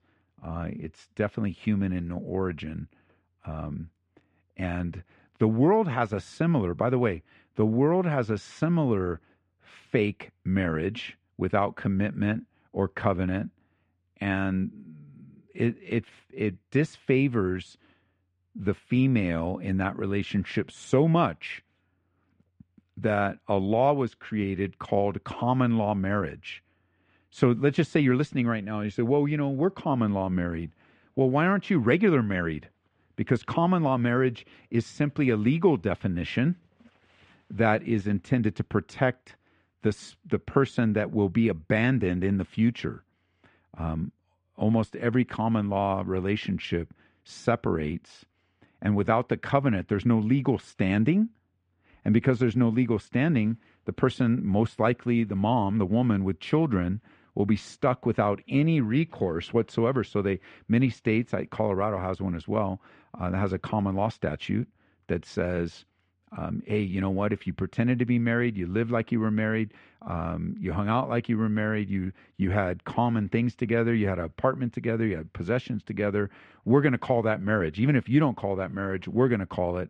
Uh, it's definitely human in no origin, um, and the world has a similar. By the way, the world has a similar fake marriage. Without commitment or covenant. And it it it disfavors the female in that relationship so much that a law was created called common law marriage. So let's just say you're listening right now and you say, well, you know, we're common law married. Well, why aren't you regular married? Because common law marriage is simply a legal definition that is intended to protect. This, the person that will be abandoned in the future um, almost every common law relationship separates and without the covenant there's no legal standing and because there's no legal standing, the person most likely the mom, the woman with children will be stuck without any recourse whatsoever. So they many states like Colorado has one as well uh, that has a common law statute that says, hey, um, you know what if you pretended to be married, you lived like you were married, um, you hung out like you were married you you had common things together, you had an apartment together, you had possessions together we're going to call that marriage, even if you don't call that marriage we're going to call it